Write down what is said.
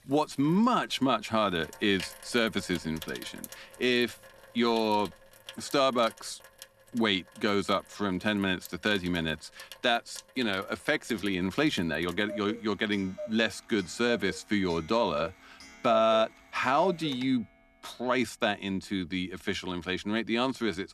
what's much much harder is services inflation. If your Starbucks Weight goes up from 10 minutes to thirty minutes. That's you know effectively inflation there. You're, get, you're you're getting less good service for your dollar. but how do you price that into the official inflation rate? The answer is it's